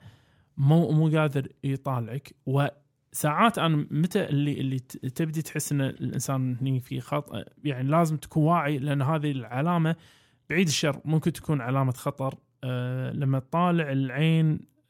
مو قادر يطالعك و ساعات انا متى اللي, اللي تبدي تحس ان الانسان هني في خط يعني لازم تكون واعي لان هذه العلامه بعيد الشر ممكن تكون علامه خطر لما تطالع العين